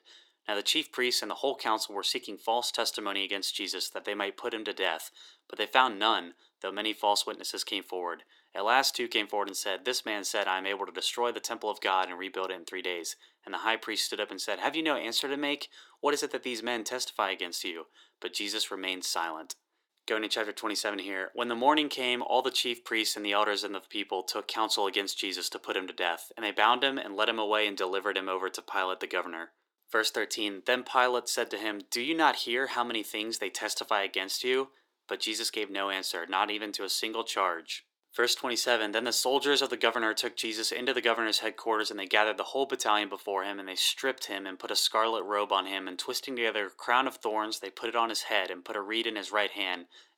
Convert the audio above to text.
Now, the chief priests and the whole council were seeking false testimony against Jesus that they might put him to death, but they found none, though many false witnesses came forward. At last, two came forward and said, This man said, I am able to destroy the temple of God and rebuild it in three days. And the high priest stood up and said, Have you no answer to make? What is it that these men testify against you? But Jesus remained silent. Going to chapter 27 here, When the morning came, all the chief priests and the elders and the people took counsel against Jesus to put him to death, and they bound him and led him away and delivered him over to Pilate the governor. Verse 13 Then Pilate said to him, Do you not hear how many things they testify against you? But Jesus gave no answer, not even to a single charge. Verse 27 Then the soldiers of the governor took Jesus into the governor's headquarters, and they gathered the whole battalion before him, and they stripped him, and put a scarlet robe on him, and twisting together a crown of thorns, they put it on his head, and put a reed in his right hand,